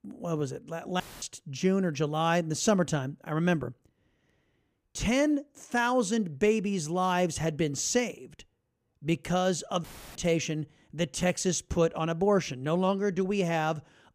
what was it, last June or July in the summertime? I remember. 10,000 babies' lives had been saved because of the limitation that texas put on abortion no longer do we have